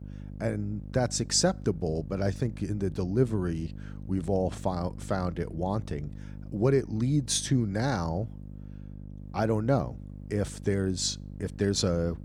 and that's acceptable but I think in the delivery we've all found it wanting what it leads to now I don't know if there's if there's a